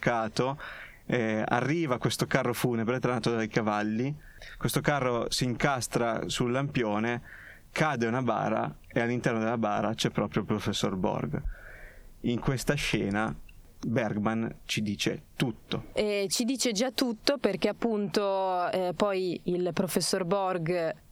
Eh, arriva questo carro funebre trainato dai cavalli. Questo carro si incastra sul lampione. Cade una bara, e all'interno della bara c'è proprio il professor Borg. In questa scena, Bergman ci dice tutto. E ci dice già tutto perché, appunto, eh, poi il professor Borg.